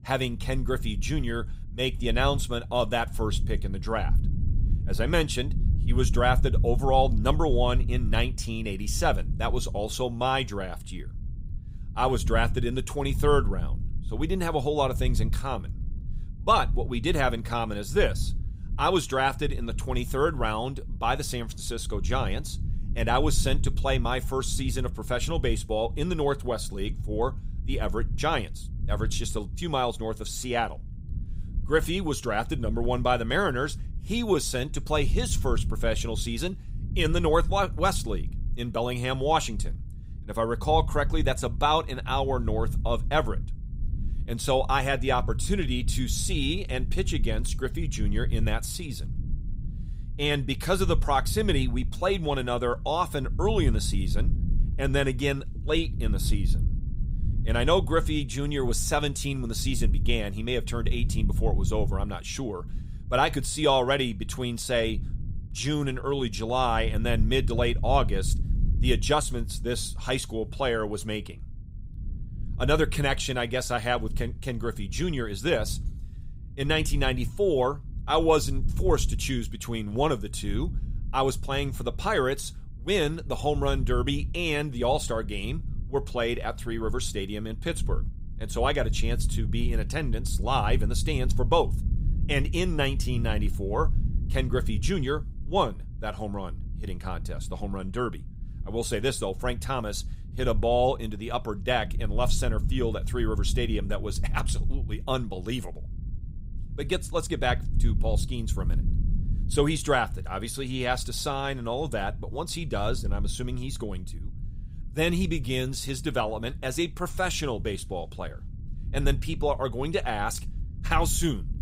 having Ken Griffey Jr. make the announcement of that first pick in the draft. As I mentioned, he was drafted overall number one in 1987. That was also my draft year. I was drafted in the 23rd round. So we didn't have a whole lot of things in common. But what we did have in common is this I was drafted in the 23rd round by the San Francisco Giants, and I was sent to play my first season of professional baseball in the Northwest League for the Everett Giants. Everett's just a few miles north of Seattle. Griffey was drafted number one by the Mariners. He was sent to play his first professional season in the Northwest League in Bellingham, Washington. And if I recall correctly, that's about an hour north of Everett. And so I had the opportunity to see and pitch against Griffey Jr. in that season. And because of the proximity, we played one another often early in the season and then again late in the season. And I know Griffey Jr. was 17 when the season began. He may have turned 18 before it was over. I'm not sure. But I could see already between, say, June and early July and then mid to late August, the adjustments this high school player was making. Another connection I guess I have with Ken Griffey Jr. is this In 1994, I wasn't forced to choose between one of the two. I was playing for the Pirates, win the home run derby and the All Star game. Were played at Three Rivers Stadium in Pittsburgh, and so I got a chance to be in attendance, live in the stands for both. And in 1994, Ken Griffey Jr. won that home run hitting contest, the Home Run Derby. I will say this though: Frank Thomas hit a ball into the upper deck in left center field at Three Rivers Stadium that was absolutely unbelievable. But gets let's get back to Paul Skeens for a minute. So he's drafted. Obviously, he has to sign and all of that. But once he does, and I'm assuming he's going to. Then he begins his development as a professional baseball player. And then people are going to ask, how soon?